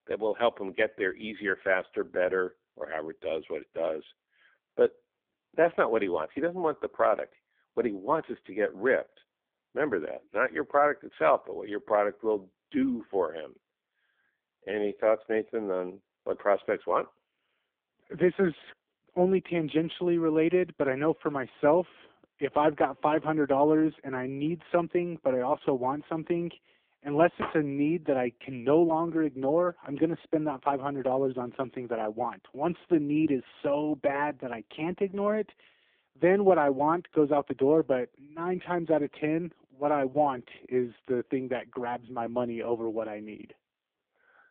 that will help him get there easier, faster better, or however it does what it does, but that's not what he wants he doesn't want the product what he wants is to get ripped. remember that not your product itself, but what your product will do for him any thoughts Nathan on what prospects want? This is only tangentially related, but I know for myself, if I've got $500 and I need something, but I also want something, unless it's a need that I can no longer ignore, I'm going to spend that $500 on something that I want. Once the need is so bad that I can't ignore it, then what I want goes out the door. But nine times out of 10, what I want is the thing that grabs my money over what I need.